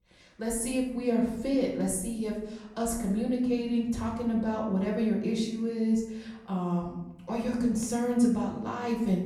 Let's see if we are fit. Let's see if us communicating, talking about whatever your issue is, um, or your concerns about life and